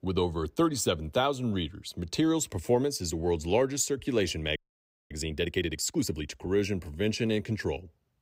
with over 37000 readers materials performance is the world's largest circulation magazine dedicated exclusively to corrosion prevention and control